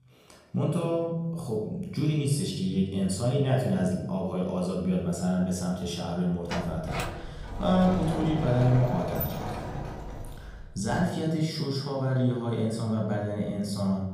مونتو، خب جوری نیستش که یک انسانی نتونه از آبهای آزاد بیاد مثلا به سمت شهر مرتفع و به طوری بدن ما عادت کرده ظرفیت ششها و ریه های انسان و بدن انسان